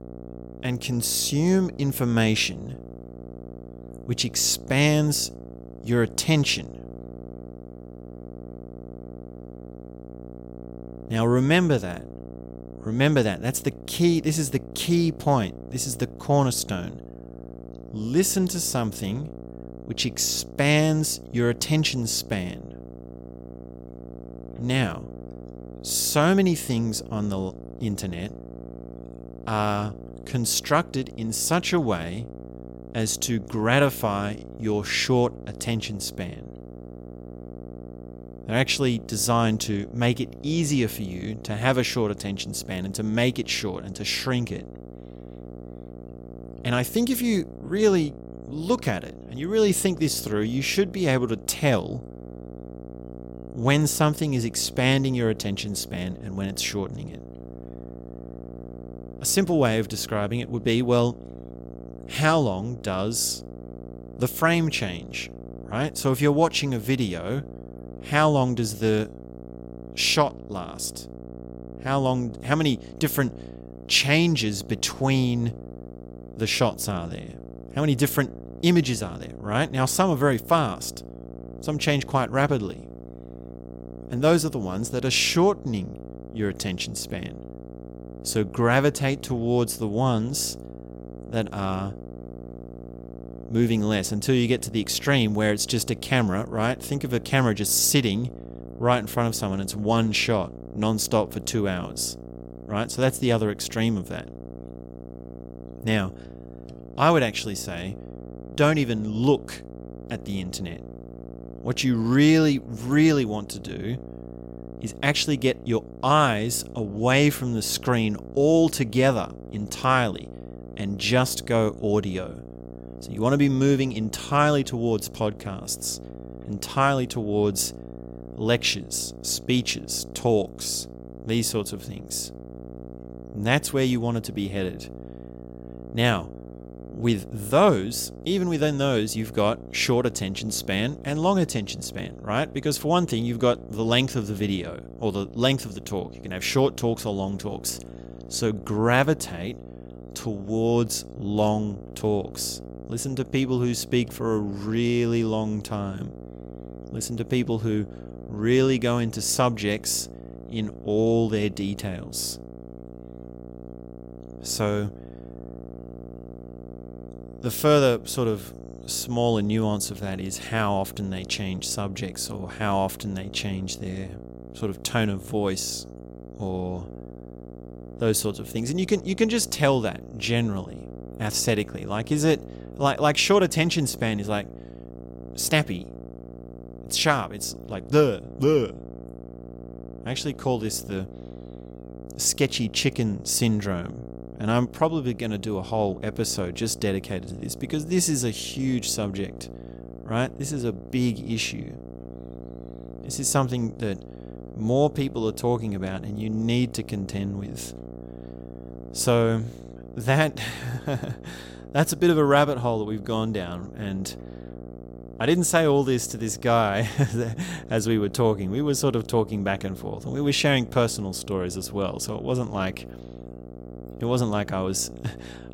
and consume information which expands your attention. Now, remember that. Remember that. That's the key. This is the key point. This is the cornerstone. Listen to something which expands your attention span. Now, so many things on the internet are constructed in such a way as to gratify your short attention span. They're actually designed to make it easier for you to have a short attention span and to make it short and to shrink it and i think if you really look at it and you really think this through you should be able to tell when something is expanding your attention span and when it's shortening it a simple way of describing it would be well how long does the frame change right so if you're watching a video how long does the shot last how long how many different changes between the shots are there how many different images are there right now some are very fast some change quite rapidly and those are the ones that are shortening your attention span so gravitate towards the ones that are moving less until you get to the extreme where it's just a camera right think of a camera just sitting right in front of someone it's one shot non-stop for 2 hours right so that's the other extreme of that now, I would actually say, don't even look at the internet. What you really, really want to do is actually get your eyes away from the screen altogether entirely and just go audio. So you want to be moving entirely towards podcasts, entirely towards lectures, speeches, talks, these sorts of things. And that's where you want it to be headed. Now, with those, even within those, you've got short attention span and long attention span, right? Because for one thing, you've got the length of the video or the length of the talk. You can have short talks or long talks. So gravitate towards long talks. Listen to people who speak for a really long time. Listen to people who really go into subjects in all their details. So. The further sort of smaller nuance of that is how often they change subjects or how often they change their sort of tone of voice or those sorts of things. And you can you can just tell that generally, aesthetically. Like is it like like short attention span is like snappy. It's sharp. It's like the the I actually call this the sketchy chicken syndrome. And I'm probably going to do a whole episode just dedicated to this because this is a huge subject, right? This is a big issue. This is something that more people are talking about and you need to contend with. So that, that's a bit of a rabbit hole that we've gone down. And I didn't say all this to this guy as we were talking. We were sort of talking back and forth and we were sharing personal stories as well. So it wasn't like, it wasn't like i was